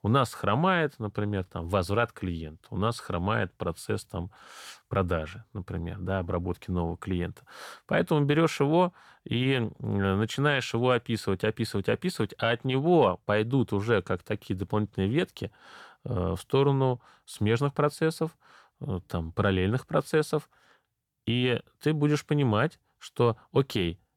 у нас хромает, например, там, возврат клиента. У нас хромает процесс там, продажи, например, да, обработки нового клиента. Поэтому берешь его и начинаешь его описывать, описывать, описывать. А от него пойдут уже как такие дополнительные ветки, в сторону смежных процессов, там параллельных процессов, и ты будешь понимать, что, окей,